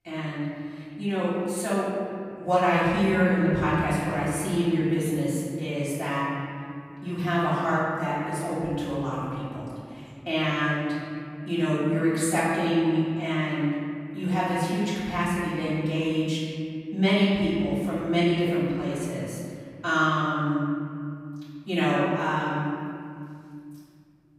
and you know so what i hear in the podcast what i see in your business is that you have a heart that is open to a lot of people, and you know you're accepting, and you have this huge capacity to engage many people from many different places. Um, you know, um,